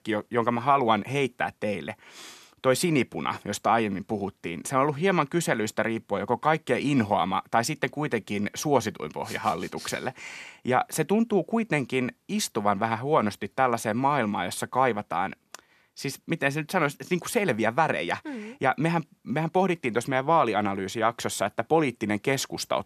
jonka mä haluan heittää teille. Toi sinipuna, josta aiemmin puhuttiin, se on ollut hieman kyselyistä riippuen joko kaikkea inhoama tai sitten kuitenkin suosituin pohja hallitukselle. Ja se tuntuu kuitenkin istuvan vähän huonosti tällaiseen maailmaan, jossa kaivataan Siis miten se nyt sanoisi, niin kuin selviä värejä. Mm-hmm. Ja mehän, mehän pohdittiin tuossa meidän vaalianalyysijaksossa, että poliittinen keskusta